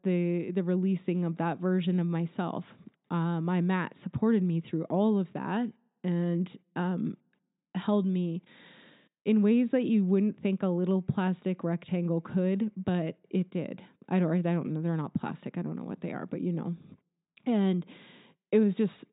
the the releasing of that version of myself uh my mat supported me through all of that and um held me in ways that you wouldn't think a little plastic rectangle could but it did i don't i don't know they're not plastic i don't know what they are but you know and it was just